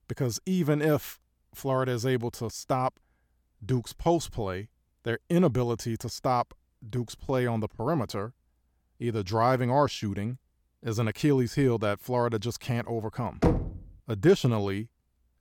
because even if Florida is able to stop Duke's post play, their inability to stop Duke's play on the perimeter, either driving or shooting, is an Achilles heel that Florida just can't overcome. Additionally,